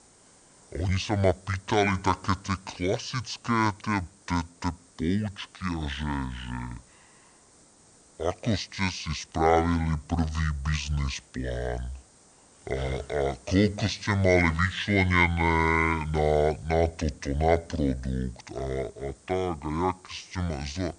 a oni sa ma pýtali také tie klasické tie, tie, tie poučky, a že, že ako ste si spravili prvý plán. A, a koľko ste mali vyčlenené na, na toto, na produkt, a, a tak, a jak ste mali